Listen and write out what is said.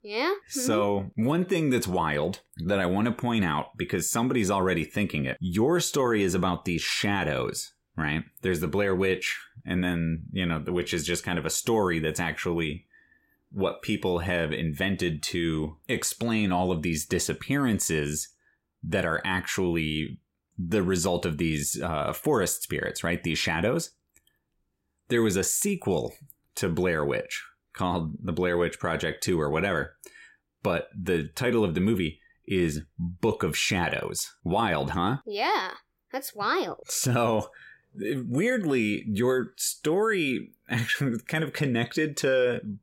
yeah mm-hmm. so one thing that's wild that i want to point out because somebody's already thinking it your story is about these shadows right there's the blair witch and then you know the witch is just kind of a story that's actually what people have invented to explain all of these disappearances that are actually the result of these uh, forest spirits right these shadows there was a sequel to Blair Witch called The Blair Witch Project 2 or whatever, but the title of the movie is Book of Shadows. Wild, huh? Yeah, that's wild. So, weirdly, your story actually kind of connected to